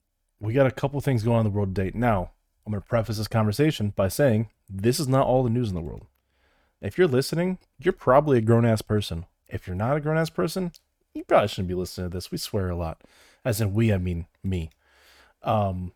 we got a couple things going on in the world today. Now, I'm gonna preface this conversation by saying this is not all the news in the world. If you're listening, you're probably a grown ass person. If you're not a grown-ass person, you probably shouldn't be listening to this. We swear a lot. As in we, I mean me. Um